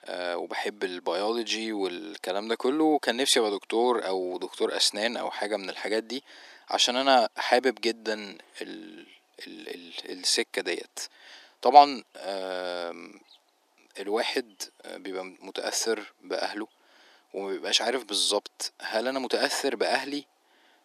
وبحب البيولوجي والكلام ده كله وكان نفسي ابقى دكتور او دكتور اسنان او حاجه من الحاجات دي عشان انا حابب جدا الـ الـ الـ السكه ديت طبعا الواحد بيبقى متاثر باهله ومبيبقاش عارف بالظبط هل انا متاثر باهلي